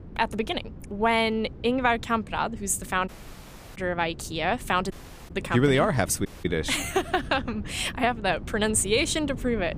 at the beginning. When Ingvar Kamprad, who's the founder of IKEA, founded the company You really are half Swedish. I have the pronunciation to prove